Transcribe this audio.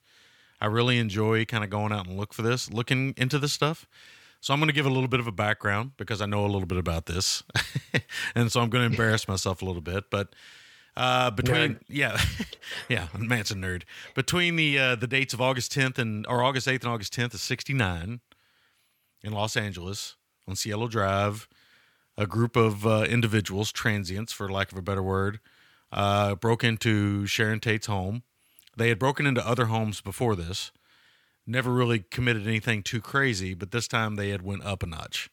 I really enjoy kind of going out and look for this, looking into this stuff. So I'm going to give a little bit of a background because I know a little bit about this, and so I'm going to embarrass myself a little bit, but. Uh, between yeah, yeah, yeah I'm a Manson nerd. Between the uh, the dates of August 10th and or August 8th and August 10th, of 69 in Los Angeles on Cielo Drive, a group of uh, individuals, transients for lack of a better word, uh, broke into Sharon Tate's home. They had broken into other homes before this, never really committed anything too crazy, but this time they had went up a notch.